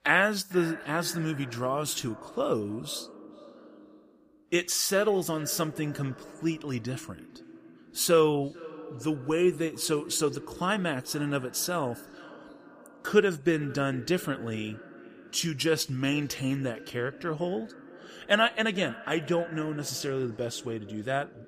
as the as the movie draws to a close, it settles on something completely different. So the way they so so the climax in and of itself could have been done differently to just maintain that character hold. And I and again I don't know necessarily the best way to do that.